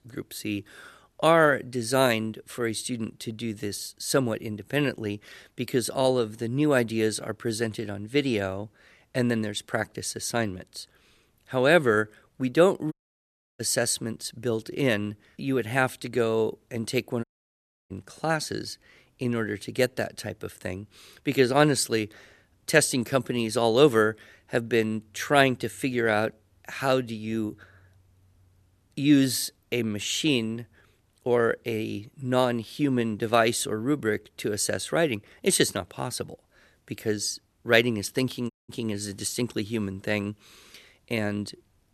group C. Are designed for a student to do this somewhat independently because all of the new ideas are presented on video and then there's practice assignments. However, we don't really assessments built in. You would have to go and take one online classes in order to get that type of thing because honestly, testing companies all over have been trying to figure out how do you use a machine. Or a non human device or rubric to assess writing. It's just not possible because writing is thinking, thinking is a distinctly human thing, and